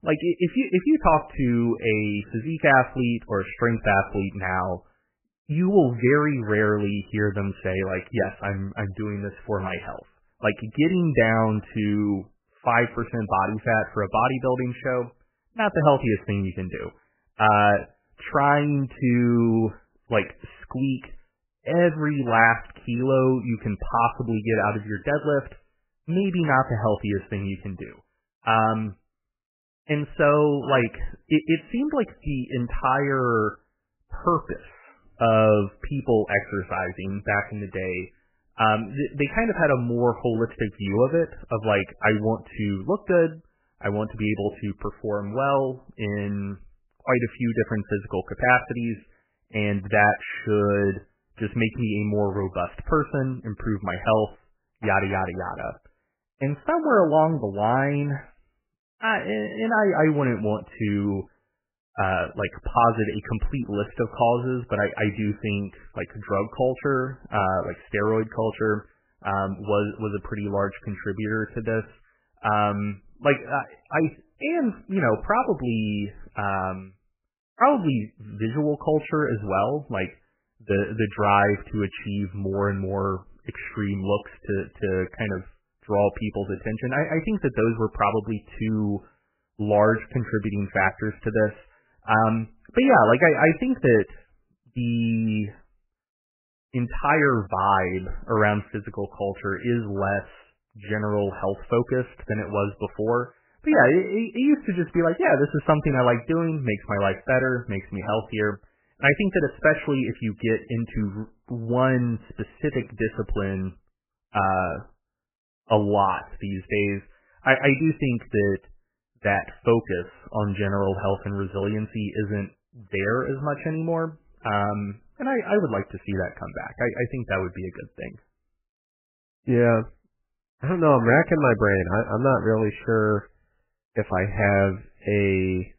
like if you if you talk to a physique athlete or a strength athlete now, you will very rarely hear them say like, "Yes, I'm I'm doing this for my health." Like getting down to five percent body fat for a bodybuilding show, not the healthiest thing you can do. Uh, trying to like squeak every last kilo you can possibly get out of your deadlift maybe not the healthiest thing you can do um and so like it it seemed like the entire purpose of people exercising back in the day um th- they kind of had a more holistic view of it of like I want to look good, I want to be able to perform well in quite a few different physical capacities and that should just make me a more robust person, improve my health, yada yada yada. And somewhere along the line I and I I wouldn't want to uh like posit a complete list of causes, but I I do think like drug culture, uh like steroid culture um was was a pretty large contributor to this. Um like I I and, you know, probably um Probably visual culture as well, like the the drive to achieve more and more extreme looks to to kind of draw people's attention. I, I think that those were probably two large contributing factors to this. Um, but yeah, like I, I think that the entire vibe around physical culture is less general health focused than it was before. But yeah, it, it used to just be like, yeah, this is something I like doing, makes my life better, makes me healthier, and I think that especially if you get into one specific discipline, uh, a lot these days, I, I do think that that focus on general health and resiliency isn't there as much anymore. Um, and I, I would like to see that come back. I, I think that would be a good thing. Yeah, I don't know. I'm racking my brain. I I'm not really sure. If I have a,